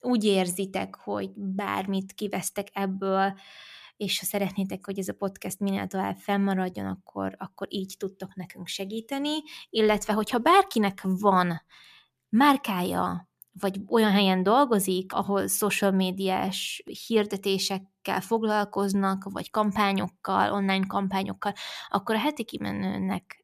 úgy érzitek, hogy bármit kivesztek ebből, és ha szeretnétek, hogy ez a podcast minél tovább fennmaradjon, akkor, akkor így tudtok nekünk segíteni. Illetve, hogyha bárkinek van márkája, vagy olyan helyen dolgozik, ahol social médiás hirdetésekkel foglalkoznak, vagy kampányokkal, online kampányokkal, akkor a heti kimenőnek